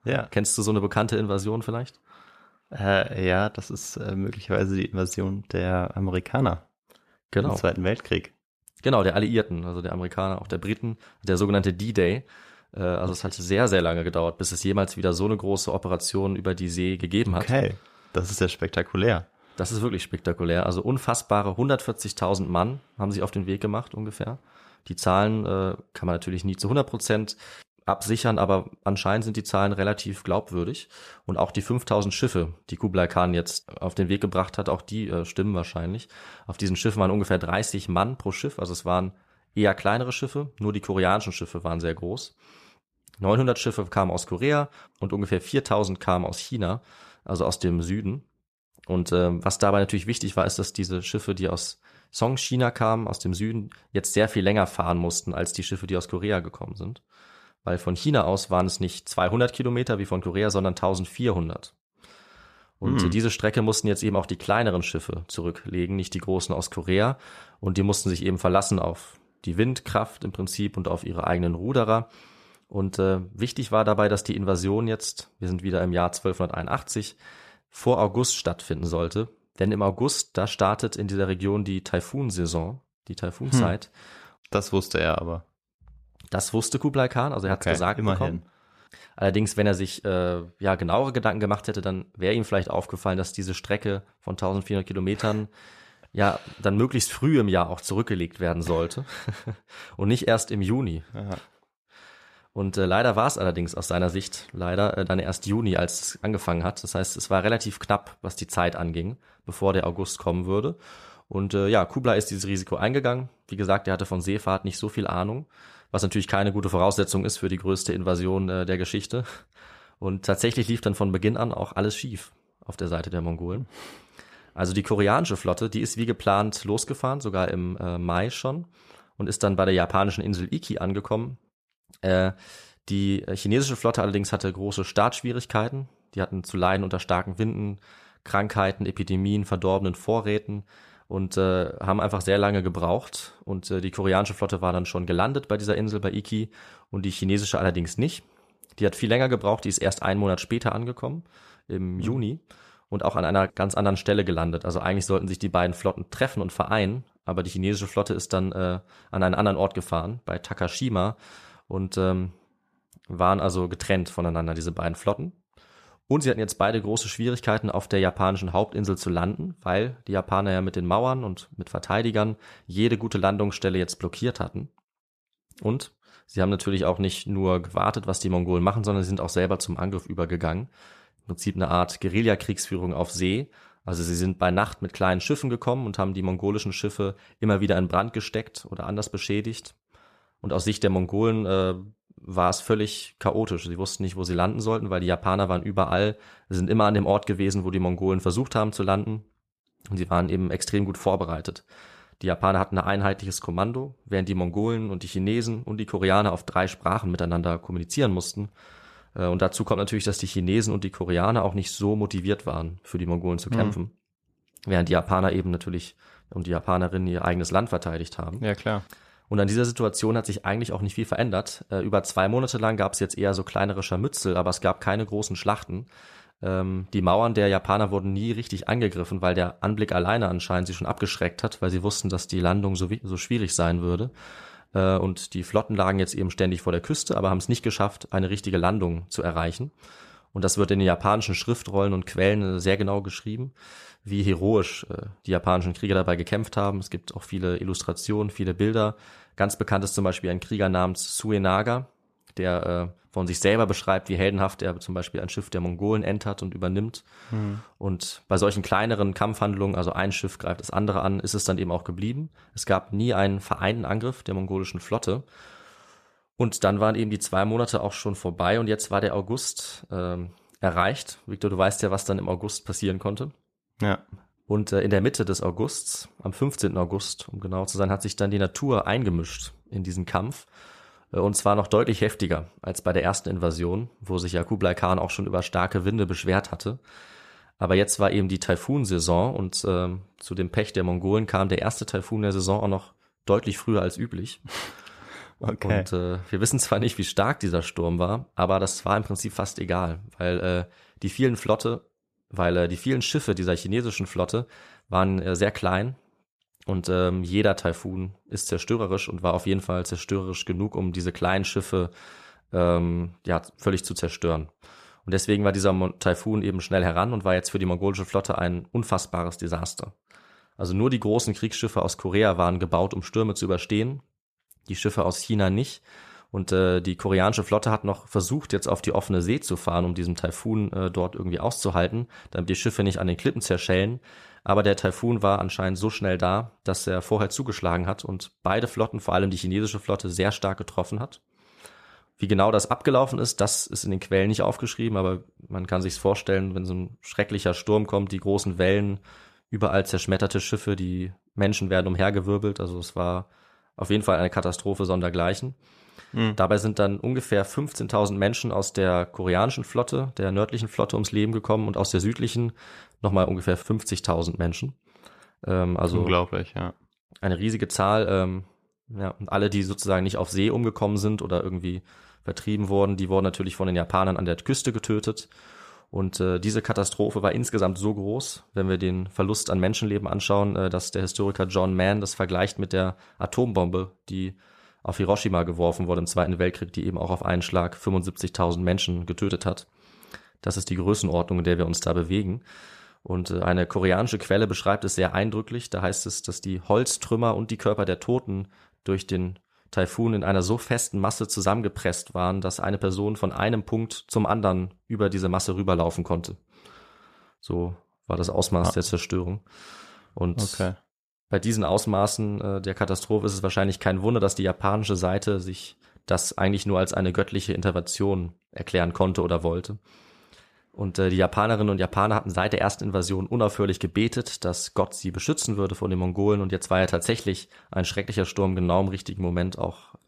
Ja. Kennst du so eine bekannte Invasion vielleicht? Äh, ja, das ist äh, möglicherweise die Invasion der Amerikaner. Genau. Im Zweiten Weltkrieg. Genau, der Alliierten, also der Amerikaner, auch der Briten. Der sogenannte D-Day. Äh, also es hat sehr, sehr lange gedauert, bis es jemals wieder so eine große Operation über die See gegeben okay. hat. Okay, das ist ja spektakulär. Das ist wirklich spektakulär. Also unfassbare 140.000 Mann haben sie auf den Weg gemacht ungefähr. Die Zahlen äh, kann man natürlich nie zu 100% absichern, aber anscheinend sind die Zahlen relativ glaubwürdig. Und auch die 5.000 Schiffe, die Kublai Khan jetzt auf den Weg gebracht hat, auch die äh, stimmen wahrscheinlich. Auf diesen Schiffen waren ungefähr 30 Mann pro Schiff, also es waren eher kleinere Schiffe. Nur die koreanischen Schiffe waren sehr groß. 900 Schiffe kamen aus Korea und ungefähr 4.000 kamen aus China, also aus dem Süden. Und äh, was dabei natürlich wichtig war, ist, dass diese Schiffe, die aus Song, China kamen, aus dem Süden, jetzt sehr viel länger fahren mussten als die Schiffe, die aus Korea gekommen sind. Weil von China aus waren es nicht 200 Kilometer wie von Korea, sondern 1400. Und hm. diese Strecke mussten jetzt eben auch die kleineren Schiffe zurücklegen, nicht die großen aus Korea. Und die mussten sich eben verlassen auf die Windkraft im Prinzip und auf ihre eigenen Ruderer. Und äh, wichtig war dabei, dass die Invasion jetzt, wir sind wieder im Jahr 1281 vor August stattfinden sollte, denn im August da startet in dieser Region die Taifun-Saison, die Taifunzeit. Hm, das wusste er aber. Das wusste Kublai Khan, also er hat es okay, gesagt. Immerhin. Bekommen. Allerdings, wenn er sich äh, ja genauere Gedanken gemacht hätte, dann wäre ihm vielleicht aufgefallen, dass diese Strecke von 1400 Kilometern ja dann möglichst früh im Jahr auch zurückgelegt werden sollte und nicht erst im Juni. Ja und äh, leider war es allerdings aus seiner Sicht leider äh, dann erst Juni als es angefangen hat, das heißt, es war relativ knapp, was die Zeit anging, bevor der August kommen würde. Und äh, ja, Kubla ist dieses Risiko eingegangen. Wie gesagt, er hatte von Seefahrt nicht so viel Ahnung, was natürlich keine gute Voraussetzung ist für die größte Invasion äh, der Geschichte. Und tatsächlich lief dann von Beginn an auch alles schief auf der Seite der Mongolen. Also die koreanische Flotte, die ist wie geplant losgefahren, sogar im äh, Mai schon und ist dann bei der japanischen Insel Iki angekommen. Die chinesische Flotte allerdings hatte große Startschwierigkeiten. Die hatten zu leiden unter starken Winden, Krankheiten, Epidemien, verdorbenen Vorräten und äh, haben einfach sehr lange gebraucht. Und äh, die koreanische Flotte war dann schon gelandet bei dieser Insel, bei Iki, und die chinesische allerdings nicht. Die hat viel länger gebraucht, die ist erst einen Monat später angekommen, im mhm. Juni, und auch an einer ganz anderen Stelle gelandet. Also eigentlich sollten sich die beiden Flotten treffen und vereinen, aber die chinesische Flotte ist dann äh, an einen anderen Ort gefahren, bei Takashima. Und ähm, waren also getrennt voneinander, diese beiden Flotten. Und sie hatten jetzt beide große Schwierigkeiten, auf der japanischen Hauptinsel zu landen, weil die Japaner ja mit den Mauern und mit Verteidigern jede gute Landungsstelle jetzt blockiert hatten. Und sie haben natürlich auch nicht nur gewartet, was die Mongolen machen, sondern sie sind auch selber zum Angriff übergegangen. Im Prinzip eine Art Guerillakriegsführung auf See. Also sie sind bei Nacht mit kleinen Schiffen gekommen und haben die mongolischen Schiffe immer wieder in Brand gesteckt oder anders beschädigt. Und aus Sicht der Mongolen äh, war es völlig chaotisch. Sie wussten nicht, wo sie landen sollten, weil die Japaner waren überall, sind immer an dem Ort gewesen, wo die Mongolen versucht haben zu landen. Und sie waren eben extrem gut vorbereitet. Die Japaner hatten ein einheitliches Kommando, während die Mongolen und die Chinesen und die Koreaner auf drei Sprachen miteinander kommunizieren mussten. Äh, und dazu kommt natürlich, dass die Chinesen und die Koreaner auch nicht so motiviert waren, für die Mongolen zu kämpfen. Mhm. Während die Japaner eben natürlich und die Japanerinnen ihr eigenes Land verteidigt haben. Ja klar. Und an dieser Situation hat sich eigentlich auch nicht viel verändert. Äh, über zwei Monate lang gab es jetzt eher so kleinerischer Mützel, aber es gab keine großen Schlachten. Ähm, die Mauern der Japaner wurden nie richtig angegriffen, weil der Anblick alleine anscheinend sie schon abgeschreckt hat, weil sie wussten, dass die Landung so, so schwierig sein würde. Äh, und die Flotten lagen jetzt eben ständig vor der Küste, aber haben es nicht geschafft, eine richtige Landung zu erreichen. Und das wird in den japanischen Schriftrollen und Quellen sehr genau geschrieben, wie heroisch äh, die japanischen Krieger dabei gekämpft haben. Es gibt auch viele Illustrationen, viele Bilder. Ganz bekannt ist zum Beispiel ein Krieger namens Suenaga, der äh, von sich selber beschreibt, wie heldenhaft er zum Beispiel ein Schiff der Mongolen entert und übernimmt. Mhm. Und bei solchen kleineren Kampfhandlungen, also ein Schiff greift das andere an, ist es dann eben auch geblieben. Es gab nie einen vereinten Angriff der mongolischen Flotte. Und dann waren eben die zwei Monate auch schon vorbei und jetzt war der August äh, erreicht. Victor, du weißt ja, was dann im August passieren konnte. Ja. Und äh, in der Mitte des Augusts, am 15. August, um genau zu sein, hat sich dann die Natur eingemischt in diesen Kampf. Äh, und zwar noch deutlich heftiger als bei der ersten Invasion, wo sich Jakub Lai Khan auch schon über starke Winde beschwert hatte. Aber jetzt war eben die Taifunsaison und äh, zu dem Pech der Mongolen kam der erste Taifun der Saison auch noch deutlich früher als üblich. Okay. und äh, wir wissen zwar nicht, wie stark dieser Sturm war, aber das war im Prinzip fast egal, weil äh, die vielen Flotte, weil äh, die vielen Schiffe dieser chinesischen Flotte waren äh, sehr klein und äh, jeder Taifun ist zerstörerisch und war auf jeden Fall zerstörerisch genug, um diese kleinen Schiffe ähm, ja, völlig zu zerstören. Und deswegen war dieser Taifun eben schnell heran und war jetzt für die mongolische Flotte ein unfassbares Desaster. Also nur die großen Kriegsschiffe aus Korea waren gebaut, um Stürme zu überstehen. Die Schiffe aus China nicht. Und äh, die koreanische Flotte hat noch versucht, jetzt auf die offene See zu fahren, um diesem Taifun äh, dort irgendwie auszuhalten, damit die Schiffe nicht an den Klippen zerschellen. Aber der Taifun war anscheinend so schnell da, dass er vorher zugeschlagen hat und beide Flotten, vor allem die chinesische Flotte, sehr stark getroffen hat. Wie genau das abgelaufen ist, das ist in den Quellen nicht aufgeschrieben, aber man kann sich vorstellen, wenn so ein schrecklicher Sturm kommt, die großen Wellen, überall zerschmetterte Schiffe, die Menschen werden umhergewirbelt. Also es war. Auf jeden Fall eine Katastrophe, sondergleichen. Hm. Dabei sind dann ungefähr 15.000 Menschen aus der koreanischen Flotte, der nördlichen Flotte ums Leben gekommen und aus der südlichen nochmal ungefähr 50.000 Menschen. Ähm, also Unglaublich, ja. eine riesige Zahl. Ähm, ja, und alle, die sozusagen nicht auf See umgekommen sind oder irgendwie vertrieben wurden, die wurden natürlich von den Japanern an der Küste getötet. Und äh, diese Katastrophe war insgesamt so groß, wenn wir den Verlust an Menschenleben anschauen, äh, dass der Historiker John Mann das vergleicht mit der Atombombe, die auf Hiroshima geworfen wurde im Zweiten Weltkrieg, die eben auch auf einen Schlag 75.000 Menschen getötet hat. Das ist die Größenordnung, in der wir uns da bewegen. Und äh, eine koreanische Quelle beschreibt es sehr eindrücklich. Da heißt es, dass die Holztrümmer und die Körper der Toten durch den Taifun in einer so festen Masse zusammengepresst waren, dass eine Person von einem Punkt zum anderen über diese Masse rüberlaufen konnte. So war das Ausmaß ja. der Zerstörung. Und okay. bei diesen Ausmaßen der Katastrophe ist es wahrscheinlich kein Wunder, dass die japanische Seite sich das eigentlich nur als eine göttliche Intervention erklären konnte oder wollte. Und die Japanerinnen und Japaner hatten seit der ersten Invasion unaufhörlich gebetet, dass Gott sie beschützen würde von den Mongolen. Und jetzt war ja tatsächlich ein schrecklicher Sturm genau im richtigen Moment auch